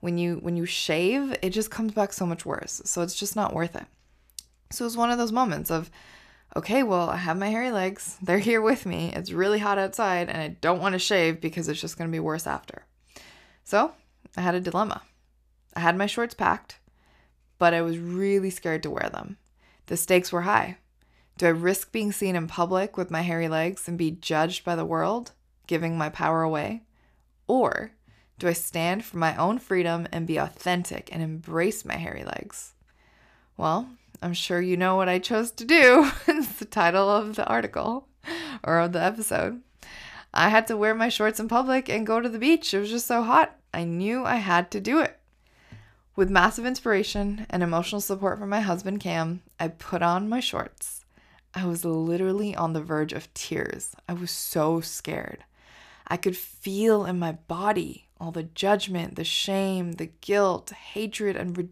when you when you shave, it just comes back so much worse. So it's just not worth it. So it was one of those moments of Okay, well, I have my hairy legs. They're here with me. It's really hot outside, and I don't want to shave because it's just going to be worse after. So, I had a dilemma. I had my shorts packed, but I was really scared to wear them. The stakes were high. Do I risk being seen in public with my hairy legs and be judged by the world, giving my power away? Or do I stand for my own freedom and be authentic and embrace my hairy legs? Well, I'm sure you know what I chose to do. it's the title of the article or the episode. I had to wear my shorts in public and go to the beach. It was just so hot. I knew I had to do it. With massive inspiration and emotional support from my husband, Cam, I put on my shorts. I was literally on the verge of tears. I was so scared. I could feel in my body all the judgment, the shame, the guilt, hatred, and